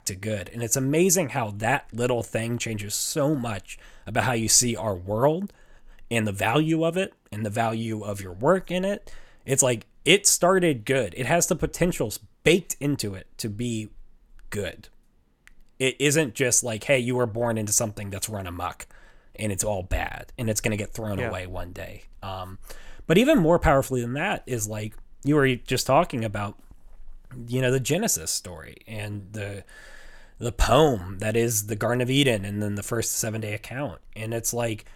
to good and it's amazing how that little thing changes so much about how you see our world and the value of it and the value of your work in it it's like it started good it has the potentials baked into it to be good it isn't just like hey you were born into something that's run amuck and it's all bad and it's going to get thrown yeah. away one day um, but even more powerfully than that is like you were just talking about you know the genesis story and the the poem that is the garden of eden and then the first seven day account and it's like